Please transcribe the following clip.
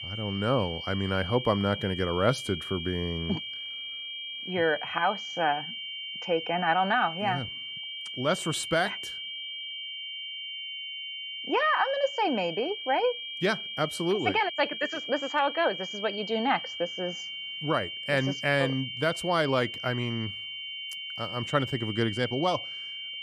I don't know I mean I hope I'm not gonna get arrested for being your house uh, taken I don't know yeah. yeah less respect. Yeah, I'm gonna say maybe right? Yeah, absolutely. Because again, it's like this is this is how it goes. This is what you do next. This is right, and is and cool. that's why. Like, I mean, I'm trying to think of a good example. Well,